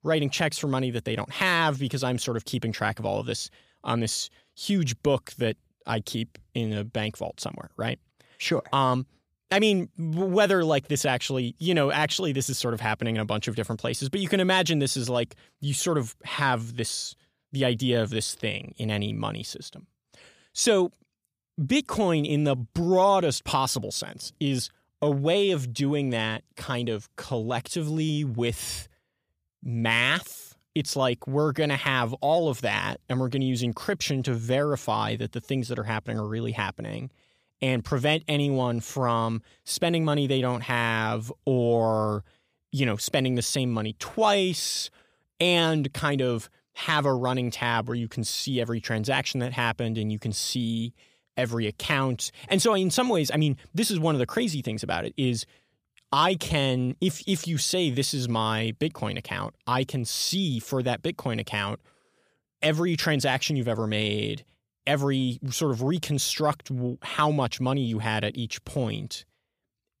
writing checks for money that they don't have because I'm sort of keeping track of all of this on this huge book that i keep in a bank vault somewhere right sure um, i mean whether like this actually you know actually this is sort of happening in a bunch of different places but you can imagine this is like you sort of have this the idea of this thing in any money system so bitcoin in the broadest possible sense is a way of doing that kind of collectively with math it's like we're going to have all of that and we're going to use encryption to verify that the things that are happening are really happening and prevent anyone from spending money they don't have or you know spending the same money twice and kind of have a running tab where you can see every transaction that happened and you can see every account and so in some ways i mean this is one of the crazy things about it is I can if if you say this is my Bitcoin account, I can see for that Bitcoin account every transaction you've ever made, every sort of reconstruct how much money you had at each point,